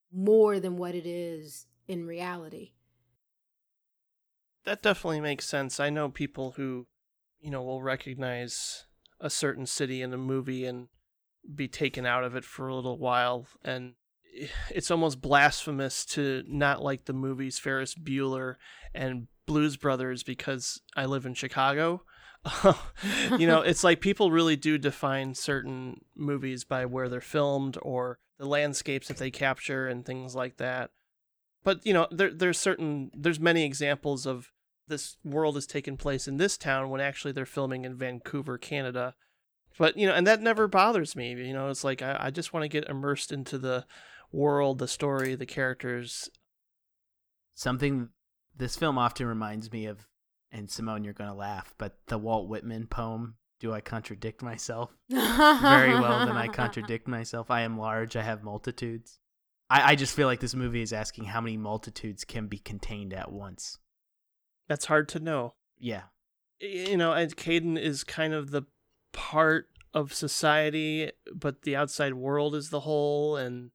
more than what it is in reality. That definitely makes sense. I know people who, you know, will recognize a certain city in a movie and be taken out of it for a little while. And it's almost blasphemous to not like the movies Ferris Bueller and Blues Brothers because I live in Chicago. you know, it's like people really do define certain movies by where they're filmed or the landscapes that they capture and things like that. But, you know, there, there's certain, there's many examples of this world has taken place in this town when actually they're filming in Vancouver, Canada. But, you know, and that never bothers me. You know, it's like I, I just want to get immersed into the world, the story, the characters. Something this film often reminds me of. And Simone, you're going to laugh, but the Walt Whitman poem, Do I Contradict Myself? Very well, then I contradict myself. I am large. I have multitudes. I, I just feel like this movie is asking how many multitudes can be contained at once. That's hard to know. Yeah. You know, and Caden is kind of the part of society, but the outside world is the whole. And.